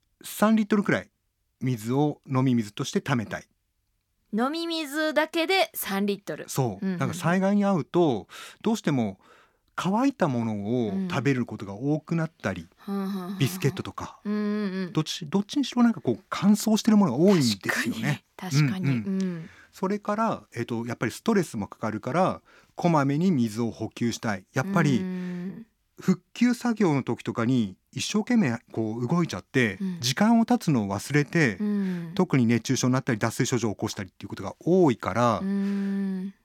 三リットルくらい水を飲み水として貯めたい。飲み水だけで三リットル。そう、うん、なんか災害に遭うと、どうしても乾いたものを食べることが多くなったり。うん、ビスケットとか、うんうん、どっちどっちにしろ、なんかこう乾燥しているものが多いんですよね。確かに。確かにうんうんうんそれから、えっ、ー、と、やっぱりストレスもかかるから、こまめに水を補給したい。やっぱり復旧作業の時とかに一生懸命こう動いちゃって、うん、時間を経つのを忘れて。うん、特に熱中症になったり、脱水症状を起こしたりっていうことが多いから